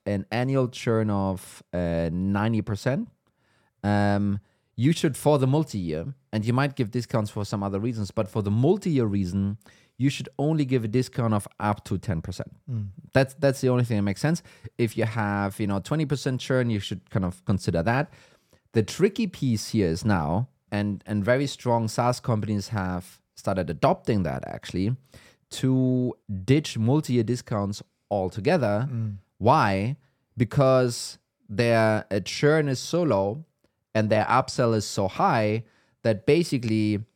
an annual churn of uh, 90% um, you should for the multi-year and you might give discounts for some other reasons but for the multi-year reason you should only give a discount of up to 10%. Mm. That's that's the only thing that makes sense if you have, you know, 20% churn you should kind of consider that. The tricky piece here is now and and very strong SaaS companies have started adopting that actually to ditch multi-year discounts altogether. Mm. Why? Because their a churn is so low and their upsell is so high that basically